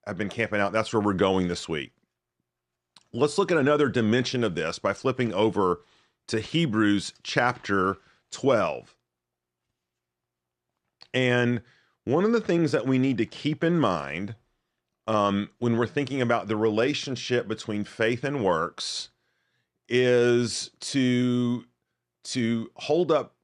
have been camping out. That's where we're going this week. Let's look at another dimension of this by flipping over to Hebrews chapter 12. And one of the things that we need to keep in mind um, when we're thinking about the relationship between faith and works is to, to hold up